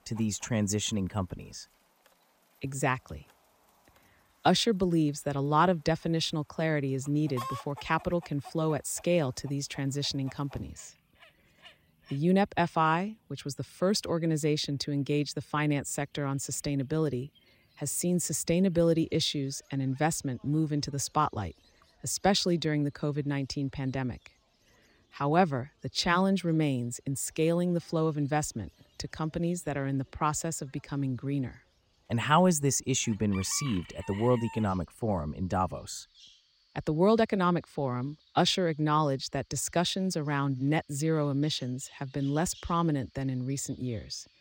to these transitioning companies? Exactly. Usher believes that a lot of definitional clarity is needed before capital can flow at scale to these transitioning companies. The UNEP FI, which was the first organization to engage the finance sector on sustainability, has seen sustainability issues and investment move into the spotlight, especially during the COVID 19 pandemic. However, the challenge remains in scaling the flow of investment to companies that are in the process of becoming greener. And how has is this issue been received at the World Economic Forum in Davos? At the World Economic Forum, Usher acknowledged that discussions around net zero emissions have been less prominent than in recent years.